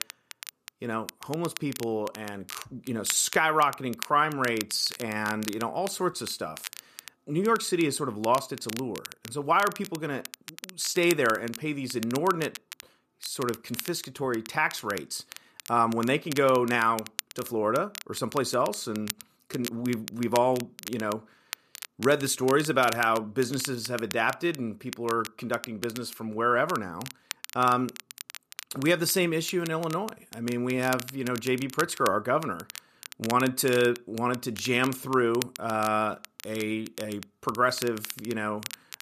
you know, homeless people and, you know, skyrocketing crime rates and, you know, all sorts of stuff. New York City has sort of lost its allure. And so why are people going to stay there and pay these inordinate sort of confiscatory tax rates um, when they can go now to Florida or someplace else? And can, we've, we've all, you know, Read the stories about how businesses have adapted and people are conducting business from wherever. Now, um, we have the same issue in Illinois. I mean, we have you know JB Pritzker, our governor, wanted to wanted to jam through uh, a a progressive you know uh,